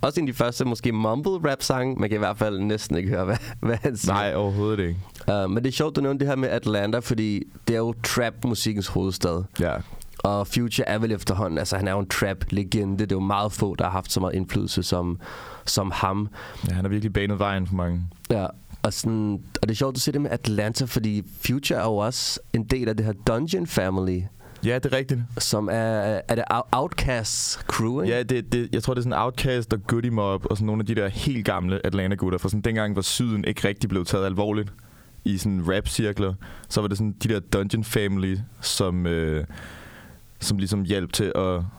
også en af de første måske mumble rap sange Man kan i hvert fald næsten ikke høre, hvad, han siger. Nej, overhovedet ikke. Uh, men det er sjovt, du det her med Atlanta, fordi det er jo trap musikens hovedstad. Ja. Yeah. Og uh, Future er vel efterhånden, altså han er jo en trap legende. Det er jo meget få, der har haft så meget indflydelse som, som ham. Ja, han har virkelig banet vejen for mange. Ja, yeah. Og, sådan, og det er sjovt, at du det med Atlanta, fordi Future er også en del af det her Dungeon Family. Ja, det er rigtigt. Som er, er det Outcasts crew, Ja, det, det, jeg tror, det er sådan Outcast og Goody Mob og sådan nogle af de der helt gamle Atlanta gutter. For sådan dengang, hvor syden ikke rigtig blev taget alvorligt i sådan rap cirkler, så var det sådan de der Dungeon Family, som, øh, som ligesom hjalp til at,